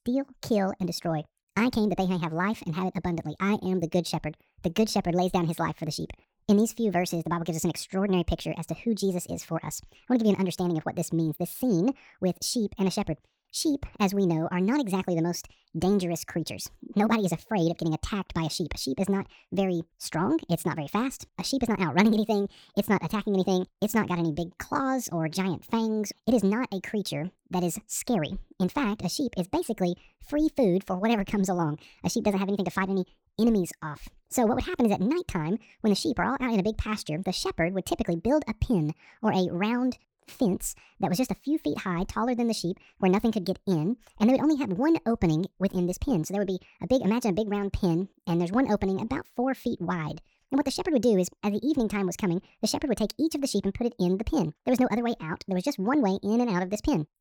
kill, and destroy. I came that they may have life and have it abundantly. I am the good shepherd. The good shepherd lays down his life for the sheep. In these few verses, the Bible gives us an extraordinary picture as to who Jesus is for us. I want to give you an understanding of what this means this scene with sheep and a shepherd. Sheep, as we know, are not exactly the most dangerous creatures. Nobody is afraid of getting attacked by a sheep. A sheep is not very strong, it's not very fast. A sheep is not outrunning anything, it's not attacking anything. It's not got any big claws or giant fangs. It is not a creature that is scary. In fact, a sheep is basically free food for whatever comes along. A sheep doesn't have anything to fight any enemies off. So, what would happen is at nighttime, when the sheep are all out in a big pasture, the shepherd would typically build a pen or a round fence that was just a few feet high, taller than the sheep. Where nothing could get in, and they would only have one opening within this pen. So there would be a big, imagine a big round pen, and there's one opening about four feet wide. And what the shepherd would do is, as the evening time was coming, the shepherd would take each of the sheep and put it in the pen. There was no other way out, there was just one way in and out of this pen.